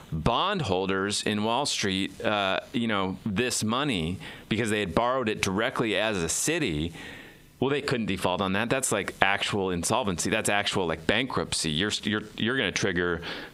bondholders in Wall Street uh, you know this money because they had borrowed it directly as a city well they couldn't default on that that's like actual insolvency that's actual like bankruptcy you're, you''re you're gonna trigger